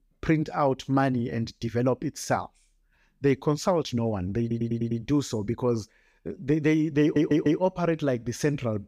print out money and develop itself, they consult no one. They do so because they, they, they operate like the central